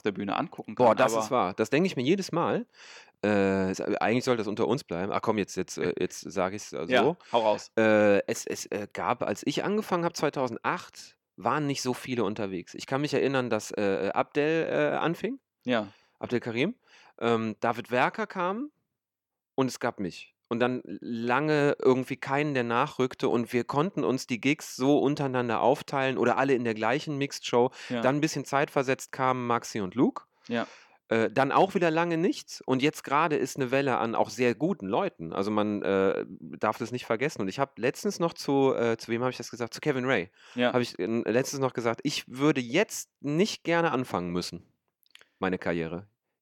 der Bühne angucken kann. Boah, das aber ist wahr. Das denke ich mir jedes Mal. Äh, eigentlich sollte das unter uns bleiben. Ach komm, jetzt, jetzt, jetzt sage ich es so. Ja, hau raus. Äh, es, es gab, als ich angefangen habe 2008, waren nicht so viele unterwegs. Ich kann mich erinnern, dass äh, Abdel äh, anfing. Ja. Abdel Karim. Ähm, David Werker kam und es gab mich. Und dann lange irgendwie keinen, der nachrückte. Und wir konnten uns die Gigs so untereinander aufteilen oder alle in der gleichen Mixed Show. Ja. Dann ein bisschen Zeit versetzt kamen Maxi und Luke. Ja. Äh, dann auch wieder lange nichts. Und jetzt gerade ist eine Welle an auch sehr guten Leuten. Also man äh, darf das nicht vergessen. Und ich habe letztens noch zu, äh, zu wem habe ich das gesagt? Zu Kevin Ray. Ja. Habe ich äh, letztens noch gesagt, ich würde jetzt nicht gerne anfangen müssen, meine Karriere.